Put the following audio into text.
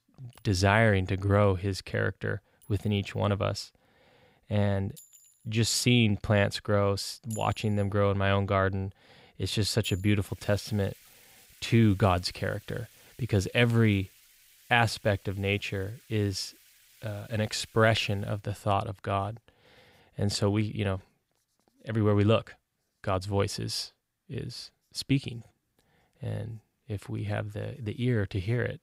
desiring to grow His character within each one of us. And just seeing plants grow, watching them grow in my own garden, it's just such a beautiful testament to God's character because every aspect of nature is uh, an expression of the thought of God. And so, we, you know, everywhere we look, God's voice is, is speaking. And if we have the, the ear to hear it,